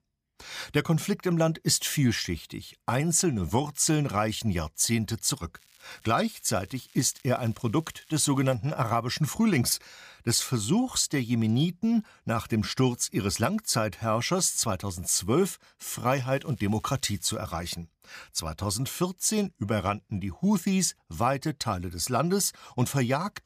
Der Konflikt im Land ist vielschichtig, einzelne Wurzeln reichen Jahrzehnte zurück. Gleichzeitig ist er ein Produkt des sogenannten Arabischen Frühlings, des Versuchs der Jemeniten, nach dem Sturz ihres Langzeitherrschers 2012 Freiheit und Demokratie zu erreichen. 2014 überrannten die Houthis weite Teile des Landes und